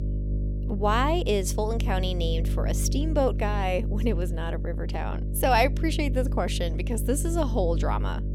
Why is Fulton County named for a steamboat guy when it was not a river town? So I appreciate this question because this is a whole drama.